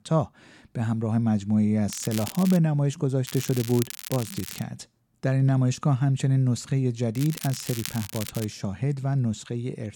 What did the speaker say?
به همراه مجموعی از سلاح به نمایش گذاشته شده بود بازدید کرد. در این نمایشگاه همچنین نسخه جدید از سری پهپادهای شاهد و نسخه